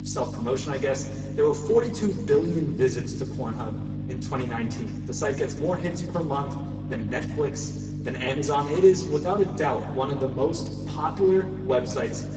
self promotion, I guess, there were 42 billion visits to Pornhub in 2019. The site gets more hits per month than Netflix, than Amazon. It is, without a doubt, one of the most popular websites